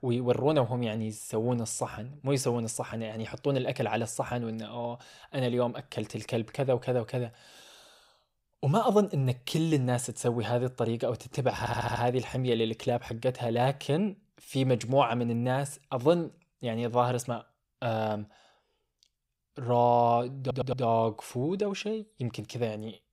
ويورونه وهم يعني يسوون الصحن، مو يسوون الصحن يعني يحطون الاكل على الصحن وانه انا اليوم اكلت الكلب كذا وكذا وكذا. وما اظن ان كل الناس تسوي هذه الطريقه او تتبع هذه الحميه للكلاب حقتها لكن في مجموعه من الناس اظن يعني الظاهر اسمها آم را فود او شيء يمكن كذا يعني